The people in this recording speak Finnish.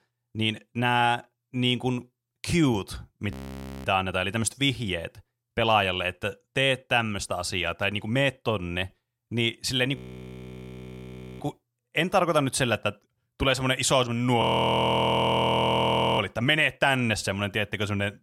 niin nämä niinku cute, mitä annetaan, eli tämmöiset vihjeet pelaajalle, että tee tämmöistä asiaa tai niinku mene tonne, niin sille niinku, en tarkoita nyt sillä, että tulee semmoinen iso semmoinen nuoli, että mene tänne semmoinen, tiettekö, semmoinen